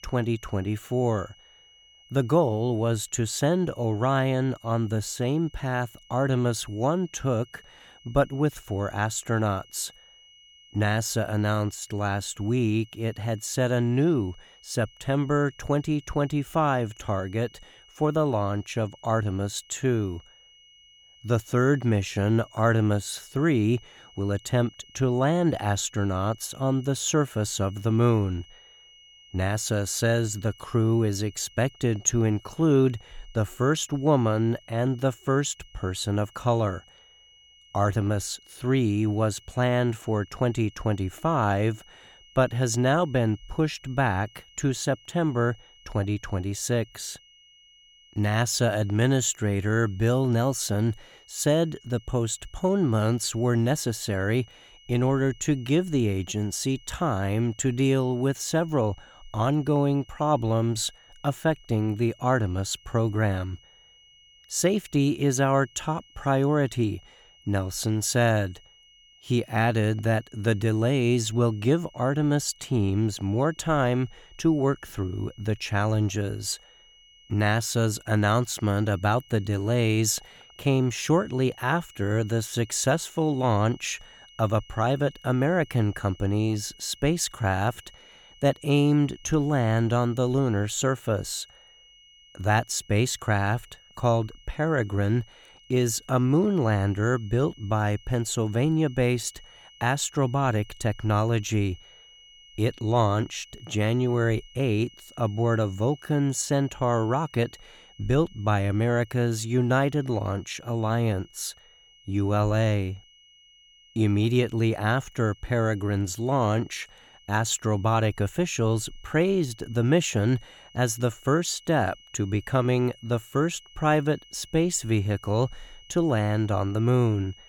The goal was to send Orion on the same path Artemis 1 took but with four astronauts. NASA announced last week it had set a new September 2025 target for the launch of Artemis II. The third mission, Artemis III, will attempt to land astronauts on the surface of the moon. NASA says the crew is expected to include the first woman and the first person of color, Artemis three was planned for twenty twenty five but has now been pushed back to September twenty twenty six. NASA Administrator Bill Nelson said the postponements were necessary in order to give the agency time to deal with several ongoing problems affecting the Artemis program. Safety is our top priority. Nelson said. He added that the delays will give Artemis teams more time to work through the challenges. NASA's announcement about the delays came shortly after the successful launch of a private American company's spacecraft that aimed to land on the lunar surface. That spacecraft, called Peregrine, is a moon lander built by Pennsylvania-based Astrobotic Technology. It launched January 8th aboard a Vulcan Centaur rocket built by America's United Launch Alliance (ULA). Immediately after Peregrine's launch, Astrobotic officials praised the mission as the first step to becoming the first private space vehicle to land on the Moon.